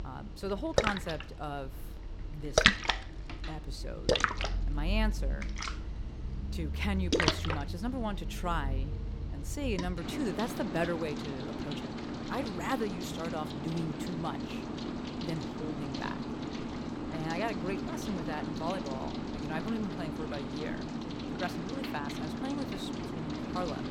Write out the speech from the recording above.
Um, so the whole concept of this episode and my answer, to can you post too much is number one to try and see and number two that that's the better way to approach it i'd rather you start off doing too much than holding back and i got a great lesson with that in volleyball you know i've only been playing for about a year progressing really fast and i was playing with this, this woman carla